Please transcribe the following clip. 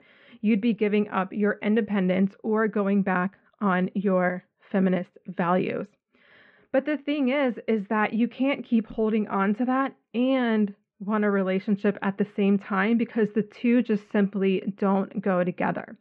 you'd be giving up your independence or going back on your feminist values. But the thing is, is that you can't keep holding on to that and Want a relationship at the same time because the two just simply don't go together.